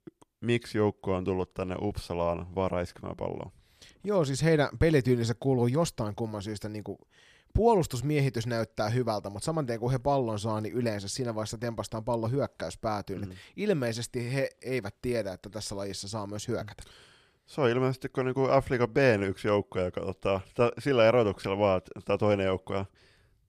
miksi joukko on tullut tänne Upsalaan vara Joo, siis heidän pelityylinsä kuuluu jostain kumman syystä. Niin kuin puolustusmiehitys näyttää hyvältä, mutta saman tien kun he pallon saa, niin yleensä siinä vaiheessa tempastaan pallon hyökkäys päätyy. Mm-hmm. Ilmeisesti he eivät tiedä, että tässä lajissa saa myös hyökätä. Mm-hmm. Se on ilmeisesti kuin Afrika B yksi joukko, joka sillä erotuksella vaan, että toinen joukko ja